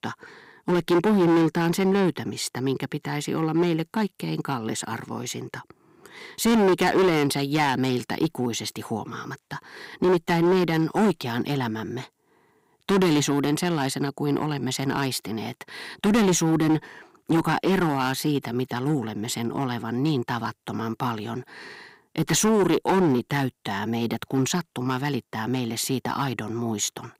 olekin pohjimmiltaan sen löytämistä, minkä pitäisi olla meille kaikkein kallisarvoisinta? Sen, mikä yleensä jää meiltä ikuisesti huomaamatta, nimittäin meidän oikean elämämme. Todellisuuden sellaisena kuin olemme sen aistineet. Todellisuuden, joka eroaa siitä, mitä luulemme sen olevan niin tavattoman paljon. Että suuri onni täyttää meidät, kun sattuma välittää meille siitä aidon muiston.